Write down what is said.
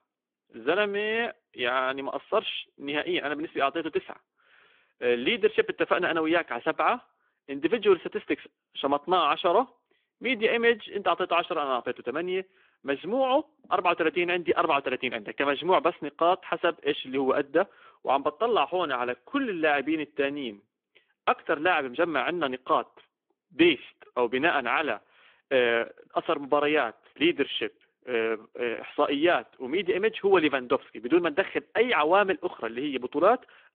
الزلمة يعني ما قصرش نهائيا أنا بالنسبة لي أعطيته تسعة الليدر اتفقنا أنا وياك على سبعة اندفجوال ستاتستكس شمطناه عشرة ميديا ايمج أنت أعطيته عشرة أنا أعطيته ثمانية مجموعه 34 عندي 34 عندك كمجموع بس نقاط حسب ايش اللي هو أدى وعم بطلع هون على كل اللاعبين التانيين اكثر لاعب مجمع عندنا نقاط بيست او بناء على اثر مباريات ليدرشيب احصائيات وميديا هو ليفاندوفسكي بدون ما ندخل اي عوامل اخرى اللي هي بطولات